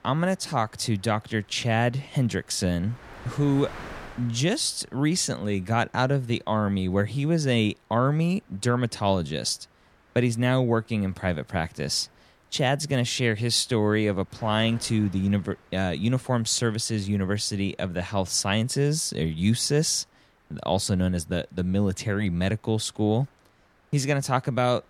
I'm gonna talk to Dr. Chad Hendrickson, who just recently got out of the army where he was a army dermatologist. But he's now working in private practice. Chad's going to share his story of applying to the Univ- uh, Uniformed Services University of the Health Sciences, or USIS, also known as the, the Military Medical School. He's going to talk about